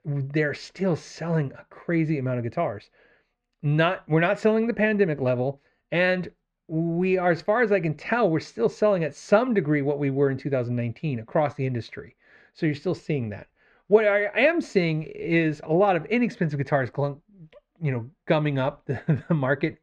they're still selling a crazy amount of guitars not we're not selling the pandemic level and we are as far as I can tell, we're still selling at some degree what we were in 2019 across the industry. so you're still seeing that. what I am seeing is a lot of inexpensive guitars glunk, you know gumming up the, the market